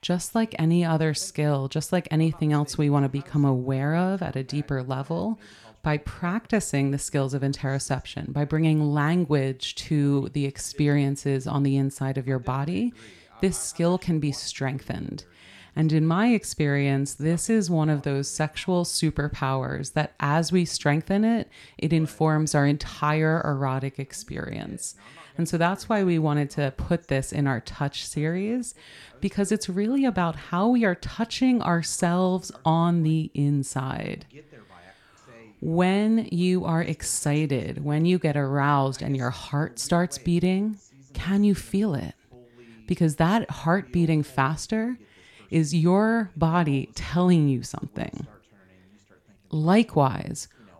Just like any other skill, just like anything else we want to become aware of at a deeper level, by practicing the skills of interoception, by bringing language to the experiences on the inside of your body, this skill can be strengthened. And in my experience, this is one of those sexual superpowers that, as we strengthen it, it informs our entire erotic experience. And so that's why we wanted to put this in our touch series, because it's really about how we are touching ourselves on the inside. When you are excited, when you get aroused and your heart starts beating, can you feel it? Because that heart beating faster. Is your body telling you something? Likewise,